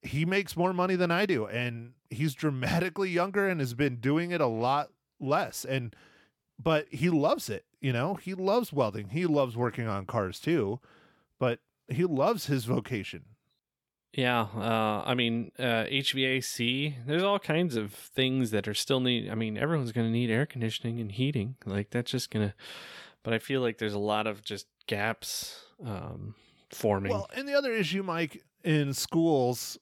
He makes more money than I do and he's dramatically younger and has been doing it a lot less and but he loves it, you know. He loves welding. He loves working on cars too, but he loves his vocation. Yeah, uh I mean uh HVAC, there's all kinds of things that are still need I mean everyone's going to need air conditioning and heating. Like that's just going to but I feel like there's a lot of just gaps um for me. Well, and the other issue, Mike, in schools,